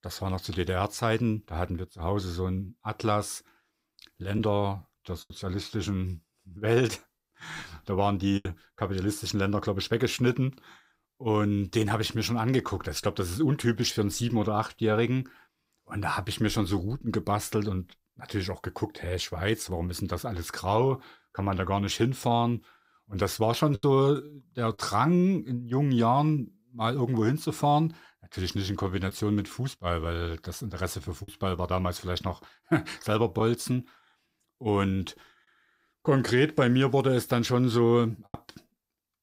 das war noch zu DDR-Zeiten. Da hatten wir zu Hause so einen Atlas Länder der sozialistischen Welt. da waren die kapitalistischen Länder, glaube ich, weggeschnitten. Und den habe ich mir schon angeguckt. Ich glaube, das ist untypisch für einen Sieben- oder Achtjährigen. Und da habe ich mir schon so Routen gebastelt und natürlich auch geguckt, hey Schweiz, warum ist denn das alles grau? Kann man da gar nicht hinfahren? Und das war schon so der Drang in jungen Jahren. Mal irgendwo hinzufahren. Natürlich nicht in Kombination mit Fußball, weil das Interesse für Fußball war damals vielleicht noch selber bolzen. Und konkret bei mir wurde es dann schon so ab